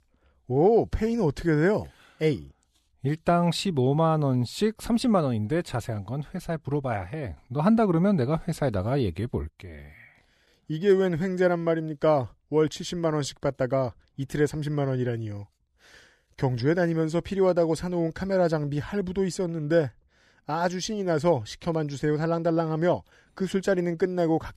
오, 페인는 어떻게 돼요? A. 일당 15만원씩 30만원인데 자세한 건 회사에 물어봐야 해. 너 한다 그러면 내가 회사에다가 얘기해볼게. 이게 웬 횡재란 말입니까? 월 70만원씩 받다가 이틀에 30만원이라니요. 경주에 다니면서 필요하다고 사놓은 카메라 장비 할부도 있었는데 아주 신이 나서 시켜만 주세요, 달랑달랑 하며, 그 술자리는 끝내고